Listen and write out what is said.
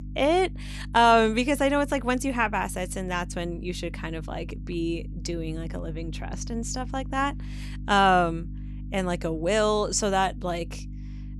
it. um because I know it's like once you have assets and that's when you should kind of like be doing like a living trust and stuff like that um, and like a will so that like